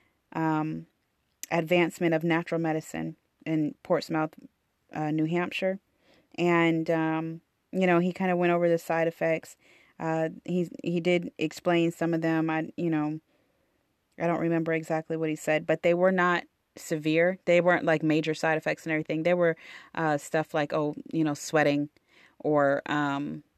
um, Advancement of Natural Medicine in Portsmouth, uh New Hampshire. And um, you know, he kind of went over the side effects. Uh he he did explain some of them, I, you know, I don't remember exactly what he said, but they were not severe. They weren't like major side effects and everything. They were uh stuff like, oh, you know, sweating or um